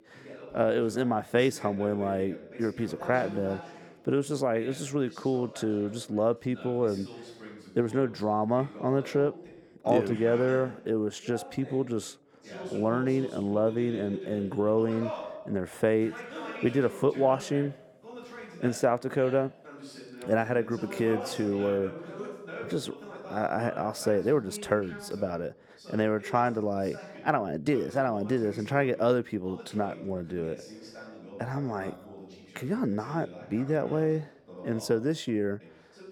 uh, it was in my face humbling like you're a piece of crap, man. But it was just like – it was just really cool to just love people and there was no drama on the trip altogether. Yeah. It was just people just learning and loving and, and growing in their faith – we did a foot washing in south dakota and i had a group of kids who were, were just I, I, i'll say it, they were just turds about it and they were trying to like i don't want to do this i don't want to do this and try to get other people to not want to do it and i'm like can y'all not be that way and so this year